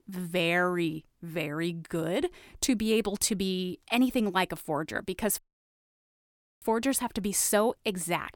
very very good to be able to be anything like a forger because forgers have to be so